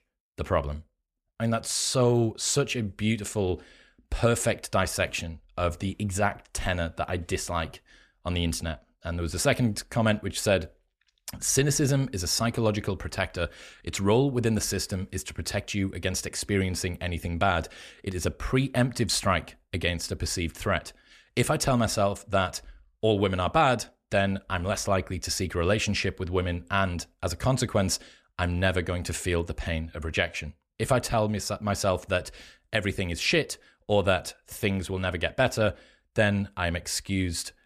the problem. I mean, that's so, such a beautiful, perfect dissection of the exact tenor that I dislike on the internet. And there was a second comment which said, Cynicism is a psychological protector. Its role within the system is to protect you against experiencing anything bad. It is a preemptive strike against a perceived threat. If I tell myself that all women are bad, then I'm less likely to seek a relationship with women, and as a consequence, I'm never going to feel the pain of rejection. If I tell myself that everything is shit or that things will never get better, then I'm excused